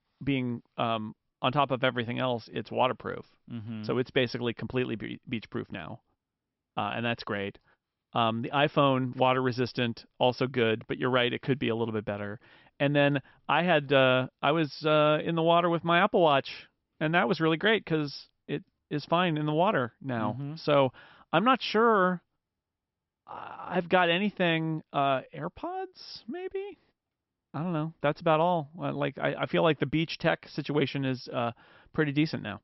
being. Um, on top of everything else it's waterproof mm-hmm. so it's basically completely beach proof now uh, and that's great um, the iphone water resistant also good but you're right it could be a little bit better and then i had uh, i was uh, in the water with my apple watch and that was really great because it is fine in the water now mm-hmm. so i'm not sure i've got anything uh, airpods maybe i don't know that's about all like i, I feel like the beach tech situation is uh, pretty decent now